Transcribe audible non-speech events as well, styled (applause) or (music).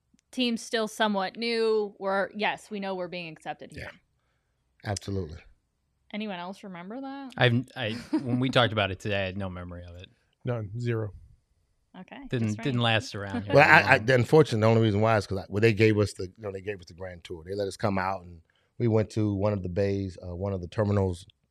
teams still somewhat new. we yes, we know we're being accepted here. Yeah, absolutely. Anyone else remember that? I've, I when we (laughs) talked about it today, I had no memory of it. None zero. Okay. Didn't Just didn't rain. last around here. Well, I, I, unfortunately, the only reason why is because well, they gave us the, you know, they gave us the grand tour. They let us come out, and we went to one of the bays, uh, one of the terminals,